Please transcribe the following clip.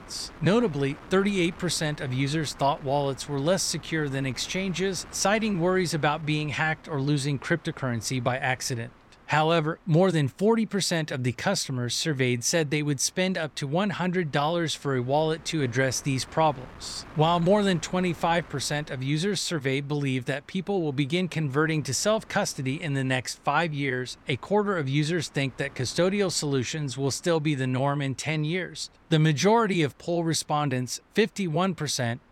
Notably, 38% of users thought wallets were less secure than exchanges, citing worries about being hacked or losing cryptocurrency by accident. However, more than 40% of the customers surveyed said they would spend up to $100 for a wallet to address these problems. While more than 25% of users surveyed believe that people will begin converting to self custody in the next five years, a quarter of users think that custodial solutions will still be the norm in 10 years. The majority of poll respondents,